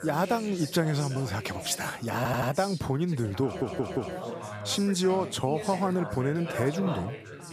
야당 입장에서 한번 생각해 봅시다. 야당 본인들도 심지어 저 화환을 보내는 대중도,